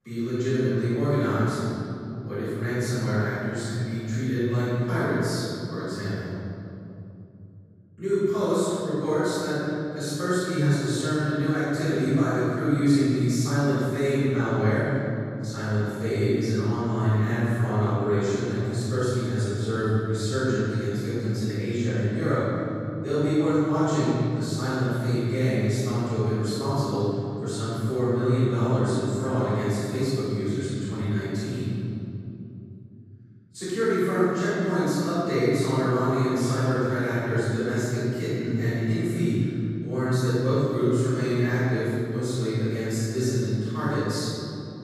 be legitimately organized. What if ransomware actors could be treated like pirates, for example? New Post reports that Kaspersky has discerned new activity by the crew using the silent fade malware. Silent Fade is an online ad fraud operation that Kaspersky has observed resurgent against victims in Asia and Europe. They'll be worth watching. The Silent Fade gang is thought to have been responsible for some $4 million in fraud against Facebook users in 2019. Security firm Checkpoint's updates on Iranian cyber threat actors Domestic Kitten and Infi warns that both groups remain active, mostly against dissident targets